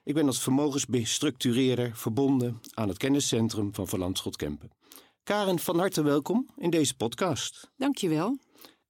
ik ben als vermogensbestructureerder verbonden aan het kenniscentrum van Verlandschot Kempen. Karen, van harte welkom in deze podcast. Dank je wel.